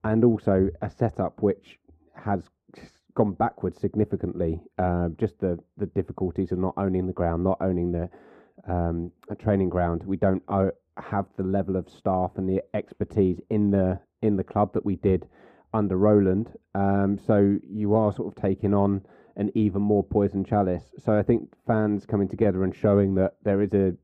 and also a setup which has gone backwards significantly uh, just the the difficulties of not owning the ground not owning the um, a training ground we don't owe, have the level of staff and the expertise in the in the club that we did under roland um, so you are sort of taking on an even more poison chalice so i think fans coming together and showing that there is a